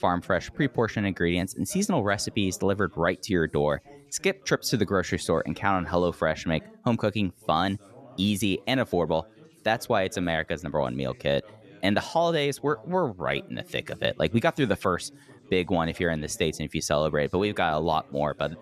fresh pre portioned ingredients and seasonal recipes delivered right to your door. Skip trips to the grocery store and count on HelloFresh to make home cooking fun, easy, and affordable. That's why it's America's number one meal kit. And the holidays, we're, we're right in the thick of it. Like we got through the first big one if you're in the States and if you celebrate, but we've got a lot more, but,